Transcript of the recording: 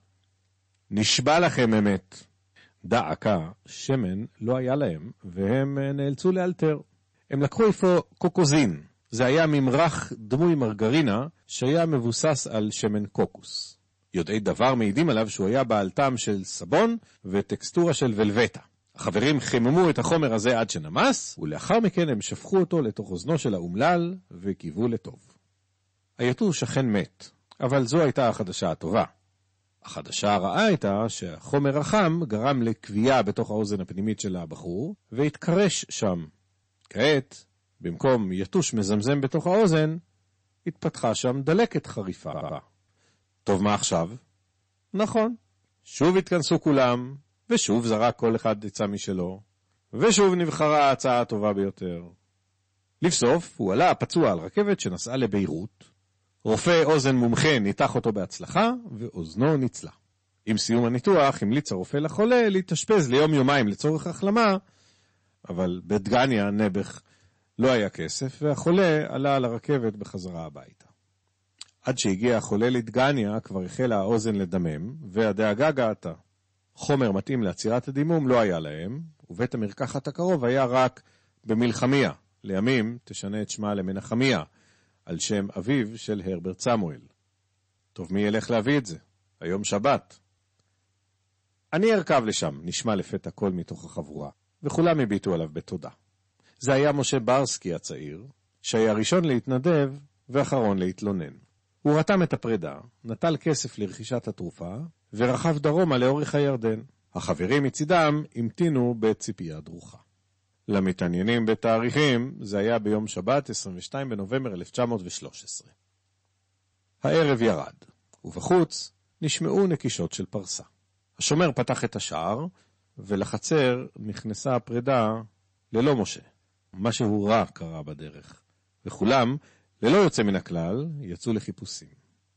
נשבע לכם אמת. דעקה שמן לא היה להם, והם נאלצו לאלתר. הם לקחו איפה קוקוזין. זה היה ממרח דמוי מרגרינה, שהיה מבוסס על שמן קוקוס. יודעי דבר מעידים עליו שהוא היה בעל טעם של סבון וטקסטורה של ולווטה. החברים חיממו את החומר הזה עד שנמס, ולאחר מכן הם שפכו אותו לתוך אוזנו של האומלל וגיבו לטוב. היתו שכן מת, אבל זו הייתה החדשה הטובה. החדשה הרעה הייתה שהחומר החם גרם לכוויה בתוך האוזן הפנימית של הבחור והתקרש שם. כעת, במקום יתוש מזמזם בתוך האוזן, התפתחה שם דלקת חריפה. טוב, מה עכשיו? נכון, שוב התכנסו כולם, ושוב זרק כל אחד עצה משלו, ושוב נבחרה ההצעה הטובה ביותר. לבסוף, עלה פצוע על רכבת שנסעה לביירות, רופא אוזן מומחה ניתח אותו בהצלחה, ואוזנו ניצלה. עם סיום הניתוח המליץ הרופא לחולה להתאשפז ליום יומיים לצורך החלמה, אבל בדגניה נעבך לא היה כסף והחולה עלה על הרכבת בחזרה הביתה. עד שהגיע החולה לדגניה כבר החלה האוזן לדמם והדאגה גאתה. חומר מתאים לעצירת הדימום לא היה להם ובית המרקחת הקרוב היה רק במלחמיה, לימים תשנה את שמה למנחמיה על שם אביו של הרברט סמואל. טוב מי ילך להביא את זה? היום שבת. אני ארכב לשם, נשמע לפתע קול מתוך החבורה, וכולם הביטו עליו בתודה. זה היה משה ברסקי הצעיר, שהיה ראשון להתנדב ואחרון להתלונן. הוא רתם את הפרידה, נטל כסף לרכישת התרופה, ורכב דרומה לאורך הירדן. החברים מצידם המתינו בציפייה דרוכה. למתעניינים בתאריכים, זה היה ביום שבת, 22 בנובמבר 1913. הערב ירד, ובחוץ נשמעו נקישות של פרסה. השומר פתח את השער, ולחצר נכנסה הפרידה ללא משה. מה שהוא רע קרה בדרך, וכולם, ללא יוצא מן הכלל, יצאו לחיפושים.